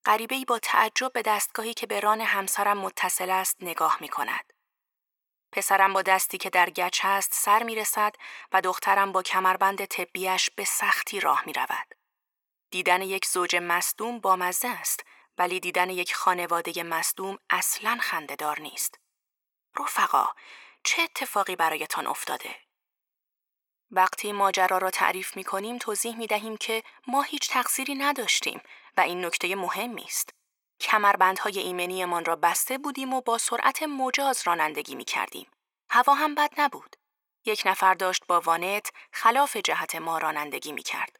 غریبه با تعجب به دستگاهی که به ران همسرم متصل است نگاه می کند. پسرم با دستی که در گچ است سر می رسد و دخترم با کمربند طبیاش به سختی راه می رود. دیدن یک زوج مصدوم با مزه است ولی دیدن یک خانواده مصدوم اصلا خندهدار نیست. رفقا چه اتفاقی برایتان افتاده؟ وقتی ماجرا را تعریف می کنیم توضیح می دهیم که ما هیچ تقصیری نداشتیم و این نکته مهمی است. کمربند های ایمنی را بسته بودیم و با سرعت مجاز رانندگی می کردیم. هوا هم بد نبود. یک نفر داشت با وانت خلاف جهت ما رانندگی می کرد.